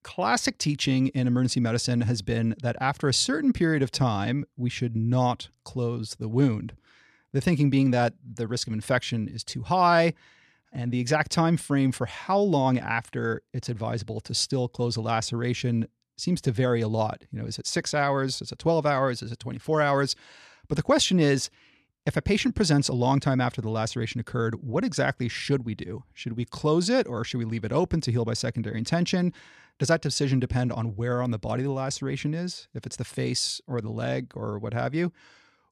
classic teaching in emergency medicine has been that after a certain period of time we should not close the wound the thinking being that the risk of infection is too high and the exact time frame for how long after it's advisable to still close a laceration seems to vary a lot you know is it 6 hours is it 12 hours is it 24 hours but the question is if a patient presents a long time after the laceration occurred, what exactly should we do? Should we close it or should we leave it open to heal by secondary intention? Does that decision depend on where on the body the laceration is, if it's the face or the leg or what have you?